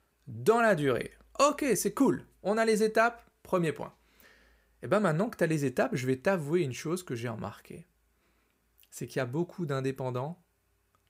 dans la durée. Ok, c'est cool, on a les étapes. Premier point. Et bien maintenant que tu as les étapes, je vais t'avouer une chose que j'ai remarquée. C'est qu'il y a beaucoup d'indépendants